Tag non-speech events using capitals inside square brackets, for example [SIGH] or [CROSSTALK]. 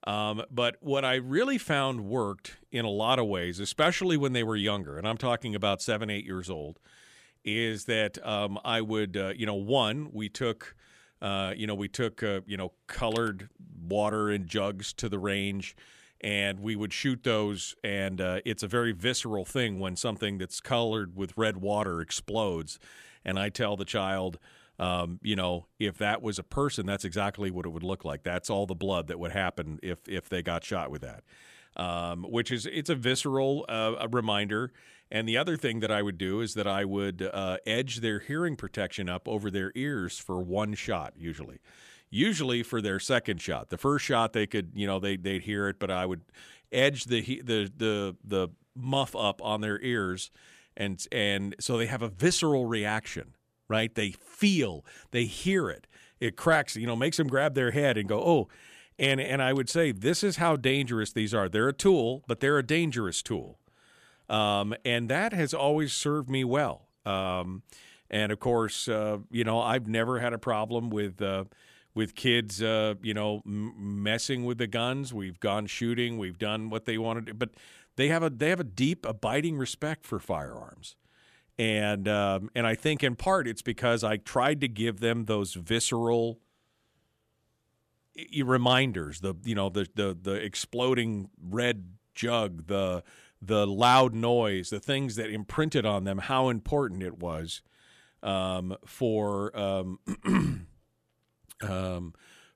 Um, but what I really found worked in a lot of ways, especially when they were younger, and I'm talking about seven, eight years old, is that um, I would, uh, you know, one, we took. Uh, you know, we took, uh, you know, colored water and jugs to the range and we would shoot those. And uh, it's a very visceral thing when something that's colored with red water explodes. And I tell the child, um, you know, if that was a person, that's exactly what it would look like. That's all the blood that would happen if, if they got shot with that. Um, which is it's a visceral uh, a reminder, and the other thing that I would do is that I would uh, edge their hearing protection up over their ears for one shot. Usually, usually for their second shot, the first shot they could, you know, they they'd hear it, but I would edge the the the the muff up on their ears, and and so they have a visceral reaction, right? They feel, they hear it. It cracks, you know, makes them grab their head and go, oh. And, and i would say this is how dangerous these are they're a tool but they're a dangerous tool um, and that has always served me well um, and of course uh, you know i've never had a problem with uh, with kids uh, you know m- messing with the guns we've gone shooting we've done what they wanted to but they have a they have a deep abiding respect for firearms and um, and i think in part it's because i tried to give them those visceral Reminders, the you know the, the the exploding red jug, the the loud noise, the things that imprinted on them. How important it was um, for um, [CLEARS THROAT] um,